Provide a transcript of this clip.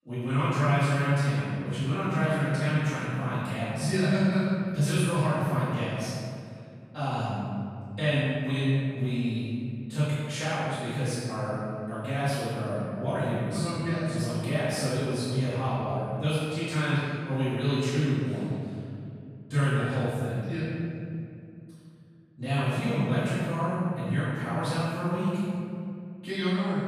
we went on drives around town which we went on drives around town to try and find gas yeah cuz it was real hard to find gas um and when we took showers because our Our gas, our water heater was was on gas, gas. so it was we had hot water. Those are the two times where we were really truly warm during that whole thing. Yep. Now, if you have an electric car and your power's out for a week, can't go nowhere.